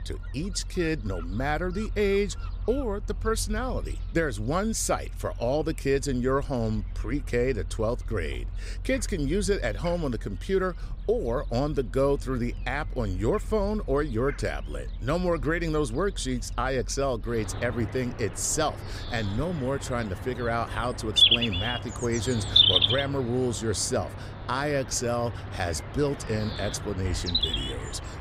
to each kid no matter the age. Or the personality. There's one site for all the kids in your home, pre K to 12th grade. Kids can use it at home on the computer or on the go through the app on your phone or your tablet. No more grading those worksheets. iXL grades everything itself. And no more trying to figure out how to explain math equations or grammar rules yourself. iXL has built in explanation videos.